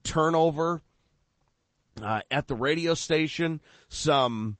turnover uh at the radio station, some